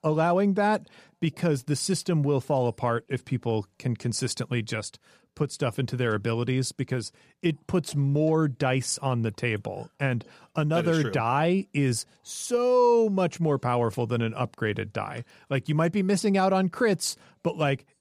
allowing that because the system will fall apart if people can consistently just put stuff into their abilities because it puts more dice on the table and another is die is so much more powerful than an upgraded die like you might be missing out on crits but like